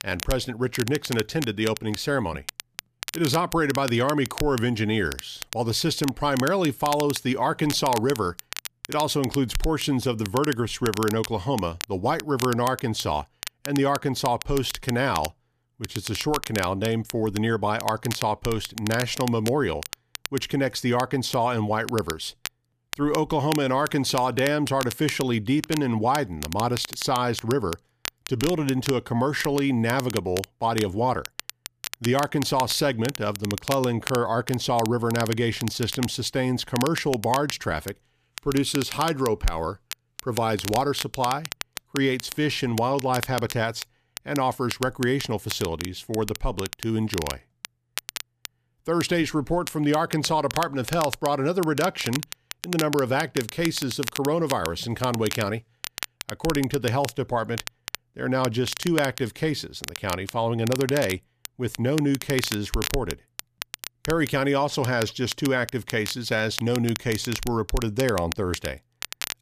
and President Richard Nixon attended the opening ceremony. It is operated by the Army Corps of Engineers. While the system primarily follows the Arkansas River, it also includes portions of the Verdigris River in Oklahoma, the White River in Arkansas, and the Arkansas Post Canal, which is a short canal named for the nearby Arkansas Post National Memorial, which connects the Arkansas and White Rivers. Through Oklahoma and Arkansas, dams artificially deepen and widen the modest sized river to build it into a commercially navigable body of water. The Arkansas segment of the McClellan Kerr Arkansas River Navigation System sustains commercial barge traffic, produces hydropower, provides water supply, creates fish and wildlife habitats, and offers recreational facilities for the public to enjoy. Thursday's report from the Arkansas Department of Health brought another reduction. In the number of active cases of coronavirus in Conway County, according to the Health Department, there are now just two active cases in the county following another day with no new cases reported. Perry County also has just two active cases as no new cases were reported there on Thursday.